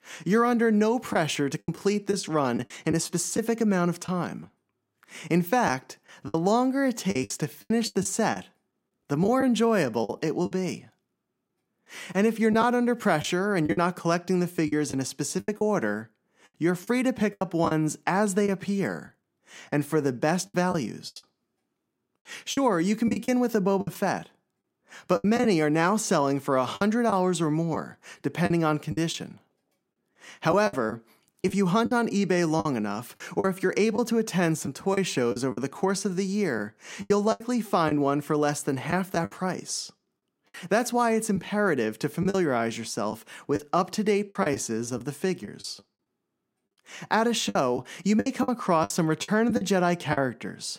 You're under no pressure to complete this run in a specific amount of time. In fact, the longer it takes to finish the set, the more enjoyable it will be. And if you're not under pressure and you're not collecting the figures in a specific order, you're free to pick up ones as they appear and for the best values. Sure, you can begin with a Boba Fett, but many are now selling for a hundred dollars or more, depending on condition. However, if you hunt on eBay long enough, or if you're able to attend some toy shows over the course of the year, you'll likely find one for less than half that price. That's why it's imperative to familiarize yourself with up-to-date prices of the figures. At a show, you may come across some Return of the Jedi characters